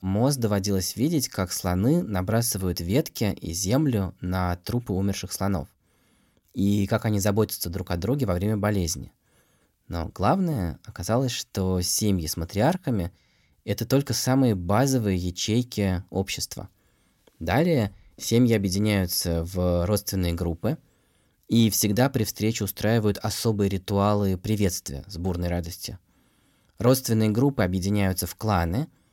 мозг доводилось видеть, как слоны набрасывают ветки и землю на трупы умерших слонов, и как они заботятся друг о друге во время болезни. Но главное, оказалось, что семьи с матриархами это только самые базовые ячейки общества. Далее семьи объединяются в родственные группы, и всегда при встрече устраивают особые ритуалы приветствия с бурной радостью. Родственные группы объединяются в кланы,